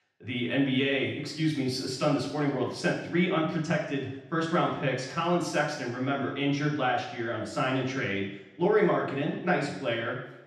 the NBA, excuse me, stunned the sporting world, sent three unprotected first round picks. Colin Sexton, remember, injured last year on a sign and trade. Laurie Markinen, nice player.